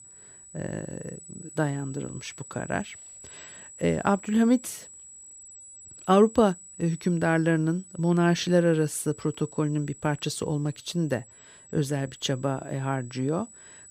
dayandırılmış bu karar. Abdülhamit Avrupa hükümdarlarının monarşiler arası protokolünün bir parçası olmak için de özel bir çaba harcıyor.